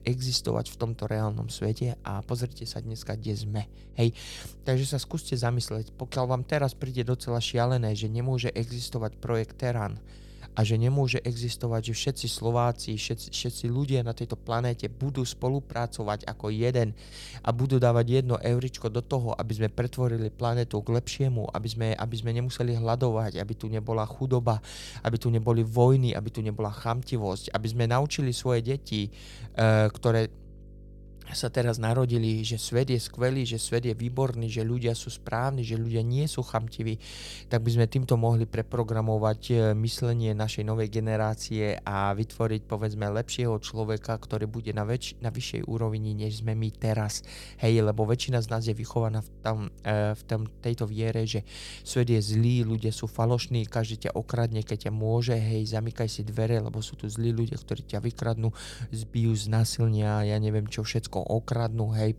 existovať v tomto reálnom svete a pozrite sa dneska, kde sme. Hej. Takže sa skúste zamyslieť, pokiaľ vám teraz príde docela šialené, že nemôže existovať projekt Terán, a že nemôže existovať, že všetci Slováci, všetci, všetci ľudia na tejto planéte budú spolupracovať ako jeden a budú dávať jedno euričko do toho, aby sme pretvorili planétu k lepšiemu, aby sme, aby sme nemuseli hľadovať, aby tu nebola chudoba, aby tu neboli vojny, aby tu nebola chamtivosť, aby sme naučili svoje deti, ktoré sa teraz narodili, že svet je skvelý, že svet je výborný, že ľudia sú správni, že ľudia nie sú chamtiví, tak by sme týmto mohli preprogramovať myslenie našej novej generácie a vytvoriť povedzme lepšieho človeka, ktorý bude na, väč- na vyššej úrovni, než sme my teraz. Hej, lebo väčšina z nás je vychovaná v, tam, uh, v tam, tejto viere, že svet je zlý, ľudia sú falošní, každý ťa okradne, keď ťa môže, hej, zamykaj si dvere, lebo sú tu zlí ľudia, ktorí ťa vykradnú, zbijú, znásilnia a ja neviem čo všetko ako okradnú, hej,